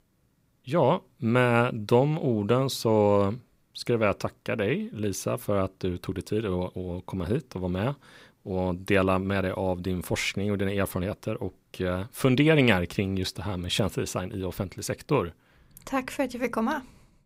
Ja, med de orden så ska jag tacka dig Lisa för att du tog dig tid att, att komma hit och vara med och dela med dig av din forskning och dina erfarenheter och funderingar kring just det här med tjänstesign i offentlig sektor. Tack för att du fick komma.